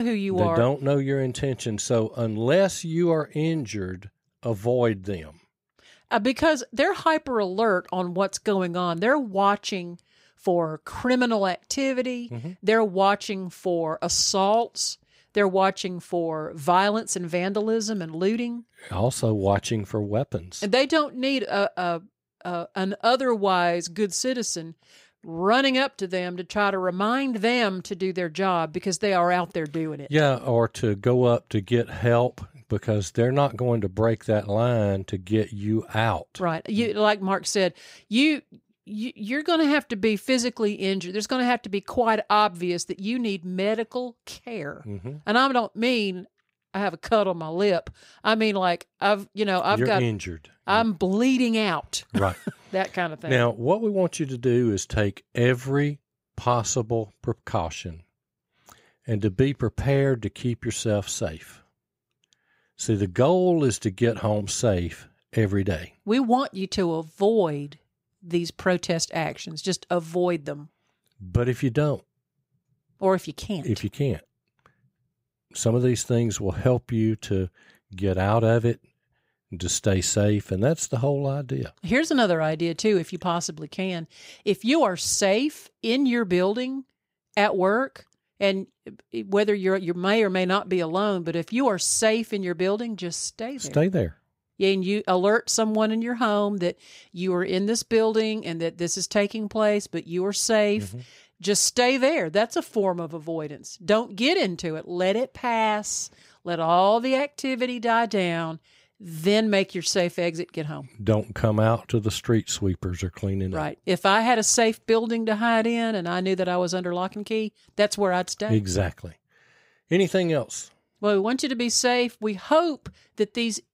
who you they are. They don't know your intention. So unless you are injured, avoid them. Uh, because they're hyper alert on what's going on. They're watching for criminal activity. Mm-hmm. They're watching for assaults. They're watching for violence and vandalism and looting. Also watching for weapons. And they don't need a, a, a an otherwise good citizen running up to them to try to remind them to do their job because they are out there doing it yeah or to go up to get help because they're not going to break that line to get you out right you like Mark said you, you you're gonna have to be physically injured there's going to have to be quite obvious that you need medical care mm-hmm. and I don't mean I have a cut on my lip I mean like I've you know I've you're got injured I'm bleeding out. Right. that kind of thing. Now, what we want you to do is take every possible precaution and to be prepared to keep yourself safe. See, the goal is to get home safe every day. We want you to avoid these protest actions, just avoid them. But if you don't, or if you can't, if you can't, some of these things will help you to get out of it. To stay safe, and that's the whole idea. Here's another idea too. If you possibly can, if you are safe in your building, at work, and whether you're you may or may not be alone, but if you are safe in your building, just stay there. Stay there, yeah, and you alert someone in your home that you are in this building and that this is taking place. But you are safe. Mm-hmm. Just stay there. That's a form of avoidance. Don't get into it. Let it pass. Let all the activity die down. Then make your safe exit, get home. Don't come out to the street sweepers or cleaning right. up. Right. If I had a safe building to hide in and I knew that I was under lock and key, that's where I'd stay. Exactly. Anything else? Well, we want you to be safe. We hope that these